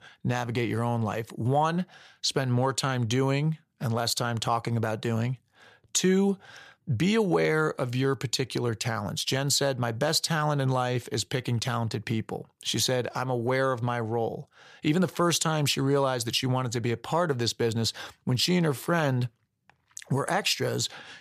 navigate your own life one spend more time doing and less time talking about doing two be aware of your particular talents jen said my best talent in life is picking talented people she said i'm aware of my role even the first time she realized that she wanted to be a part of this business when she and her friend were extras,